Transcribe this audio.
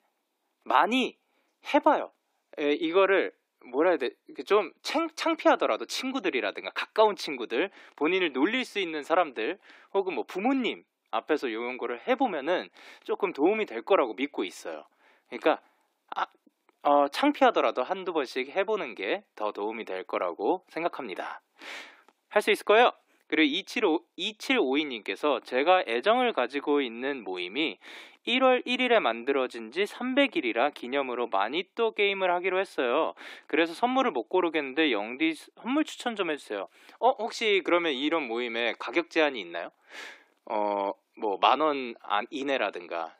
많이 해봐요 예, 이거를 뭐라 해야 돼? 좀창피하더라도 친구들이라든가 가까운 친구들, 본인을 놀릴 수 있는 사람들, 혹은 뭐 부모님 앞에서 요런 거를 해보면은 조금 도움이 될 거라고 믿고 있어요. 그러니까 아어 창피하더라도 한두 번씩 해보는 게더 도움이 될 거라고 생각합니다. 할수 있을 거예요. 그리고 2752752님께서 제가 애정을 가지고 있는 모임이 1월 1일에 만들어진지 300일이라 기념으로 많이 또 게임을 하기로 했어요. 그래서 선물을 못 고르겠는데 영디 선물 추천 좀 해주세요. 어 혹시 그러면 이런 모임에 가격 제한이 있나요? 어뭐 만원 안 이내라든가